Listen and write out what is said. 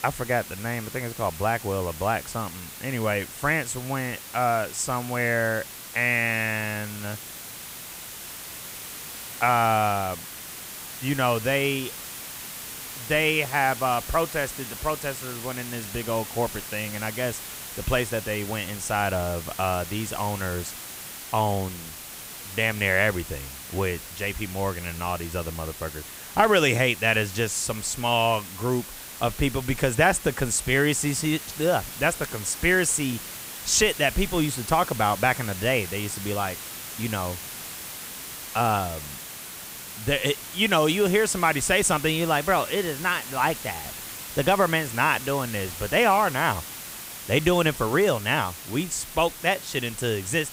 I forgot the name. I think it's called Blackwell or Black something. Anyway, France went uh, somewhere and. Uh, you know, they. They have uh protested. The protesters went in this big old corporate thing. And I guess the place that they went inside of, uh, these owners own damn near everything with JP Morgan and all these other motherfuckers. I really hate that as just some small group of people because that's the conspiracy. Ugh, that's the conspiracy shit that people used to talk about back in the day. They used to be like, you know, um, the, you know, you hear somebody say something, and you're like, bro, it is not like that. The government's not doing this, but they are now. They doing it for real now. We spoke that shit into